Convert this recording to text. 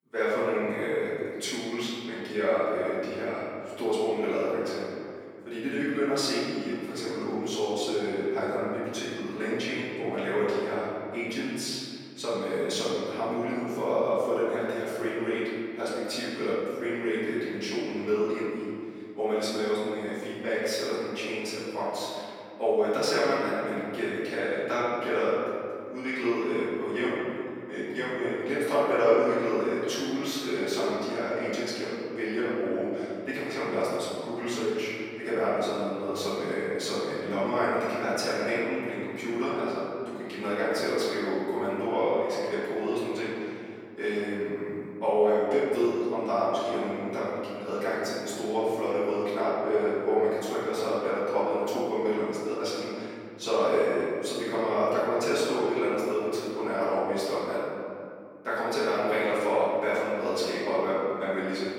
hvad for nogle øh, tools, man giver øh, de her store sprogmodeller adgang til. Fordi det er det, vi begynder at se i for eksempel open source øh, Python-biblioteket Langchain, hvor man laver de her agents. Som, som har mulighed for at få den her det her frame rate perspektiv eller framerate dimensionen med ind i hvor man ligesom laver sådan nogle feedbacks eller sådan nogle chains af prompts og der ser man at man kan der bliver der udviklet øh, på jævn, en, jævn øh, en lindstrøm, bliver der udviklet øh, tools, øh, som de her agents kan vælge at bruge. Det kan fx være sådan noget som Google Search, det kan være noget, sådan noget med som, øh, som en lommeregner, det kan være terminalen på din computer, altså du kan give den adgang til at skrive kommandoer og eksekvere kode og sådan nogle ting. Øhm, og øh, hvem ved, om der er, måske er nogen, der vil give den adgang til den store, flotte, røde knap, øh, hvor man kan trykke, og så bliver der droppet en atombombe eller et eller andet sted. Altså sådan... Så, øh, så det kommer, der kommer til at stå et eller andet sted på et tidspunkt, jeg er ret overvist om, at der kommer til at være nogle regler for, hvad for nogle redskaber, og hvad man vil ligesom